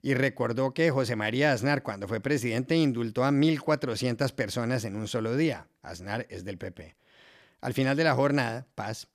Y recordó que José María Aznar, cuando fue presidente, indultó a 1.400 personas en un solo día. Aznar es del PP. Al final de la jornada, Paz,